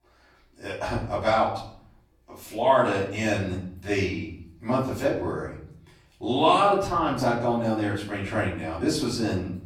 about Florida in the month of February, a lot of times I've gone down there at spring training now, and this was in